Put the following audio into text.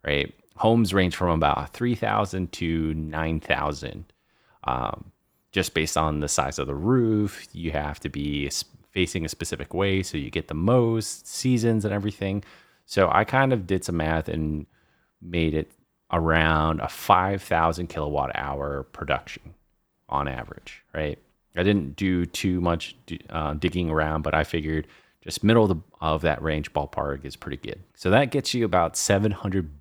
right? Homes range from about 3,000 to 9,000 um, just based on the size of the roof. You have to be facing a specific way so you get the most seasons and everything. So I kind of did some math and made it around a 5,000 kilowatt hour production on average, right? I didn't do too much uh, digging around, but I figured. Just middle of, the, of that range ballpark is pretty good. So that gets you about 700